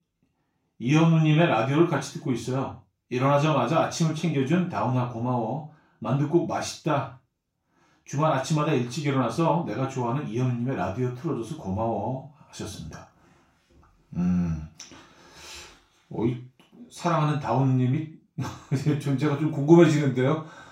이현우님의 라디오를 같이 듣고 있어요 일어나자마자 아침을 챙겨준 다운하 고마워 만둣국 맛있다 주말 아침마다 일찍 일어나서 내가 좋아하는 이현우님의 라디오 틀어줘서 고마워 하셨습니다 음 오이 사랑하는 다운 님이 존재가 좀 궁금해지는데요.